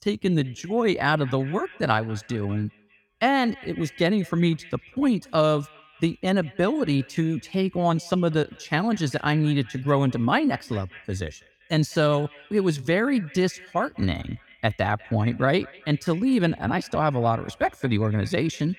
taken the joy out of the work that I was doing, and it was getting for me to the point of the inability to take on some of the challenges that I needed to grow into my next level position, and so it was very disheartening. At that point, right? And to leave, and, and I still have a lot of respect for the organization.